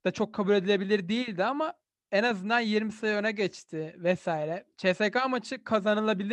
da çok kabul edilebilir değildi ama en azından 20 sayı öne geçti vesaire. CSK maçı